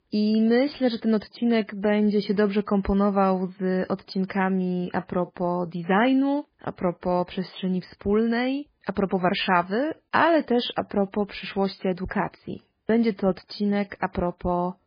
i myślę, że ten odcinek będzie się dobrze komponował z odcinkami a propos designu, a propos przestrzeni wspólnej, a propos Warszawy, ale też a propos przyszłości edukacji. Będzie to odcinek a